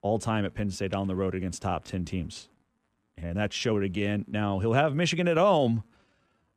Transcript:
all time at Penn State on the road against top 10 teams. And that showed again. Now he'll have Michigan at home.